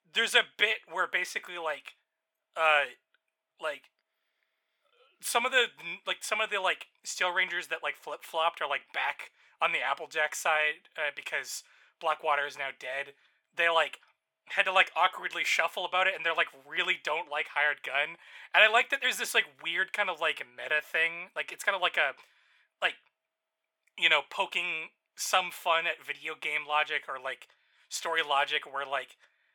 there's a bit where basically like uh like some of the like some of the like steel rangers that like flip flopped are like back on the applejack side uh, because blackwater is now dead they like had to like awkwardly shuffle about it and they're like really don't like hired gun and i like that there's this like weird kind of like meta thing like it's kind of like a like you know poking some fun at video game logic or like story logic where like